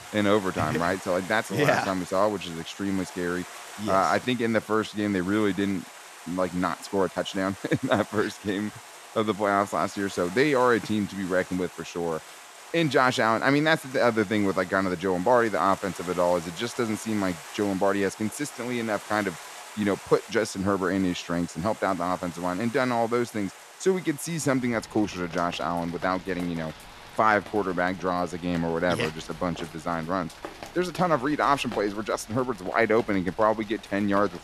in overtime right so like that's the yeah. last time we saw which is extremely scary yes. uh, i think in the first game they really didn't like not score a touchdown in that first game of the playoffs last year so they are a team to be reckoned with for sure and Josh Allen. I mean, that's the other thing with like kind of the Joe Lombardi, the offensive at all is it just doesn't seem like Joe Lombardi has consistently enough kind of you know put Justin Herbert in his strengths and helped out the offensive line and done all those things. So we could see something that's closer to Josh Allen without getting you know five quarterback draws a game or whatever, yeah. just a bunch of designed runs there's a ton of read option plays where Justin Herbert's wide open and can probably get 10 yards